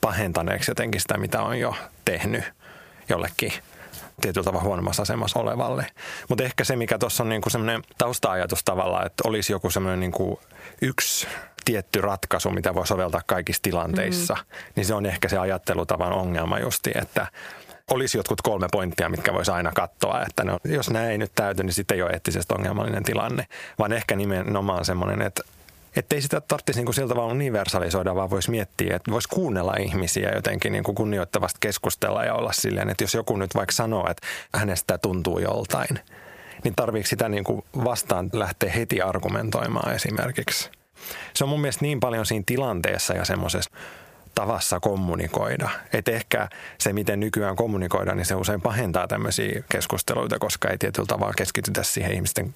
pahentaneeksi jotenkin sitä, mitä on jo tehnyt jollekin tietyllä tavalla huonommassa asemassa olevalle. Mutta ehkä se, mikä tuossa on niinku semmoinen tausta-ajatus tavallaan, että olisi joku semmoinen niinku yksi tietty ratkaisu, mitä voi soveltaa kaikissa tilanteissa, mm. niin se on ehkä se ajattelutavan ongelma just, että olisi jotkut kolme pointtia, mitkä voisi aina katsoa, että ne on, jos näin ei nyt täyty, niin sitten ei ole eettisesti ongelmallinen tilanne, vaan ehkä nimenomaan semmoinen, että että ei sitä tarvitsisi niin kuin siltä vaan universalisoida, vaan voisi miettiä, että vois kuunnella ihmisiä jotenkin niin kuin kunnioittavasti keskustella ja olla silleen, että jos joku nyt vaikka sanoo, että hänestä tuntuu joltain, niin tarviiko sitä niin kuin vastaan lähteä heti argumentoimaan esimerkiksi. Se on mun mielestä niin paljon siinä tilanteessa ja semmoisessa tavassa kommunikoida, että ehkä se, miten nykyään kommunikoida, niin se usein pahentaa tämmöisiä keskusteluita, koska ei tietyllä tavalla keskitytä siihen ihmisten